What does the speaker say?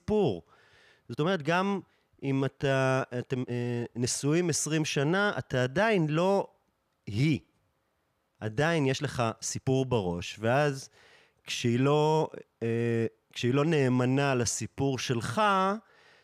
זאת אומרת, גם אם אתה, אתם אה, נשואים 20 שנה, אתה עדיין לא היא. עדיין יש לך סיפור בראש. ואז כשהיא לא, אה, כשהיא לא נאמנה לסיפור שלך,